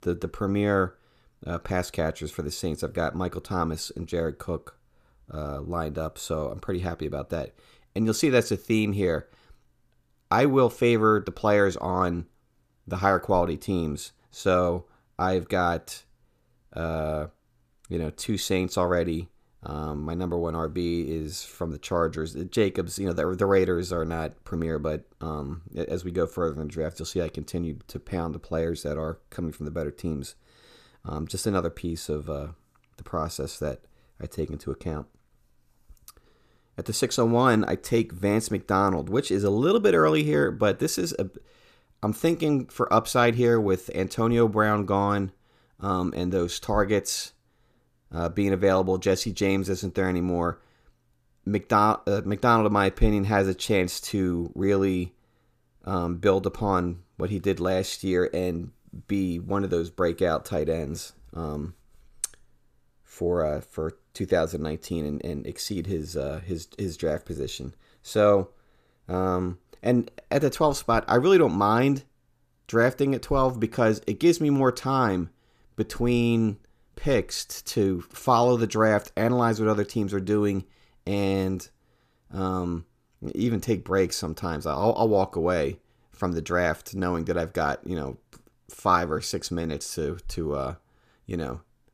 the, the premier uh, pass catchers for the Saints. I've got Michael Thomas and Jared Cook uh, lined up. So I'm pretty happy about that. And you'll see that's a theme here. I will favor the players on the higher quality teams. So I've got uh, you know two Saints already. Um, my number one RB is from the Chargers, the Jacobs, you know the Raiders are not Premier, but um, as we go further in the draft, you'll see I continue to pound the players that are coming from the better teams. Um, just another piece of uh, the process that I take into account. At the 601, I take Vance McDonald, which is a little bit early here, but this is a, I'm thinking for upside here with Antonio Brown gone um, and those targets uh, being available. Jesse James isn't there anymore. McDon- uh, McDonald, in my opinion, has a chance to really um, build upon what he did last year and be one of those breakout tight ends um, for uh, for 2019 and, and exceed his uh, his his draft position. So. Um, and at the twelve spot, I really don't mind drafting at twelve because it gives me more time between picks to follow the draft, analyze what other teams are doing, and um, even take breaks. Sometimes I'll, I'll walk away from the draft knowing that I've got you know five or six minutes to to uh, you know